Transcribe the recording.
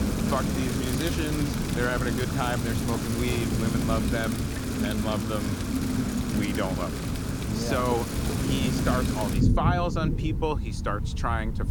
fuck these musicians. They're having a good time. They're smoking weed. Women love them. Men love them. Mm-hmm. We don't love them. Yeah. So he starts all these files on people. He starts trying to